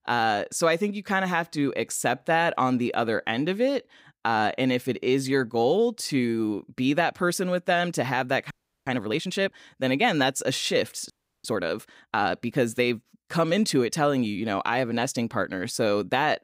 so I think you kind of have to accept that on the other end of it. Uh, and if it is your goal to be that person with them, to have that kind of relationship, then again, that's a shift, sort of, uh, because they've come into it telling you, you know, I have a nesting partner. So that